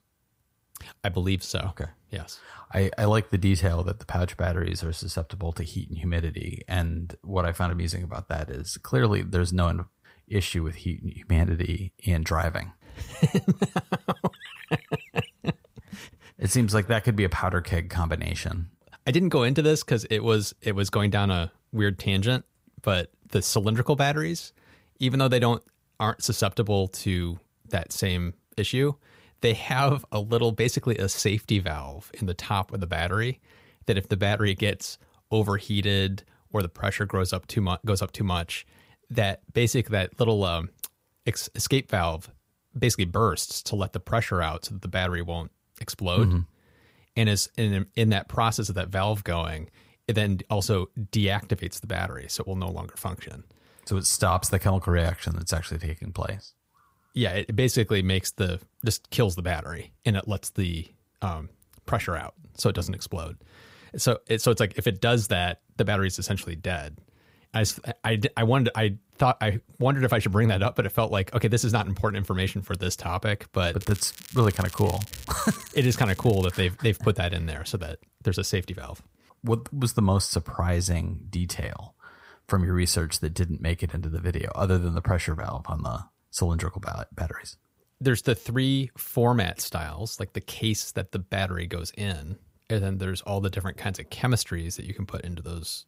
I believe so. Okay. Yes. I I like the detail that the pouch batteries are susceptible to heat and humidity. And what I found amusing about that is clearly there's no issue with heat and humidity in driving. it seems like that could be a powder keg combination. I didn't go into this because it was it was going down a weird tangent. But the cylindrical batteries, even though they don't aren't susceptible to that same issue, they have a little basically a safety valve in the top of the battery. That if the battery gets overheated or the pressure grows up too much goes up too much, that basic that little um, escape valve basically bursts to let the pressure out so that the battery won't explode. Mm-hmm and is in, in that process of that valve going it then also deactivates the battery so it will no longer function so it stops the chemical reaction that's actually taking place yeah it basically makes the just kills the battery and it lets the um, pressure out so it doesn't explode so, it, so it's like if it does that the battery is essentially dead i I, I, wondered, I thought i wondered if i should bring that up but it felt like okay this is not important information for this topic but, but that's really kind of cool it is kind of cool that they've, they've put that in there so that there's a safety valve what was the most surprising detail from your research that didn't make it into the video other than the pressure valve on the cylindrical batteries there's the three format styles like the case that the battery goes in and then there's all the different kinds of chemistries that you can put into those